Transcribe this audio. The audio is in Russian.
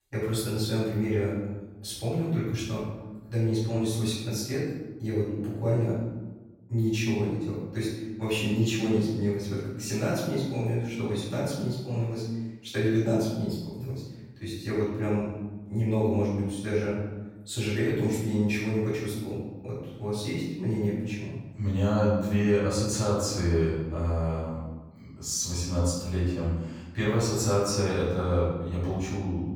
Я просто на своем примере вспомнил только что, когда мне исполнилось 18 лет, я вот буквально ничего не делал. То есть вообще ничего не изменилось. Вот как 17 мне исполнилось, что 18 мне исполнилось, что 19 мне исполнилось. То есть я вот прям немного, может быть, даже сожалею о том, что я ничего не почувствовал. Вот у вас есть мнение, почему? У меня две ассоциации а, с 18-летием. Первая ассоциация – это я получил